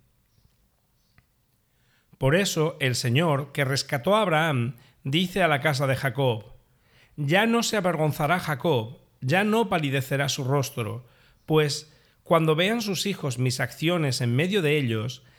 Por eso el Señor, que rescató a Abraham, dice a la casa de Jacob, Ya no se avergonzará Jacob, ya no palidecerá su rostro, pues cuando vean sus hijos mis acciones en medio de ellos,